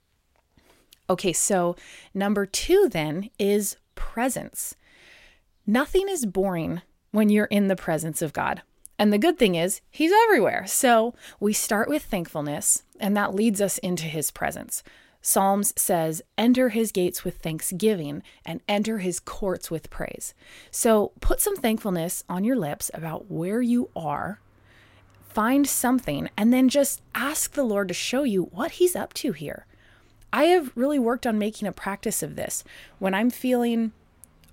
Okay, so number 2 then is presence. Nothing is boring when you're in the presence of God. And the good thing is, he's everywhere. So, we start with thankfulness, and that leads us into his presence. Psalms says, "Enter his gates with thanksgiving and enter his courts with praise." So, put some thankfulness on your lips about where you are. Find something and then just ask the Lord to show you what He's up to here. I have really worked on making a practice of this. When I'm feeling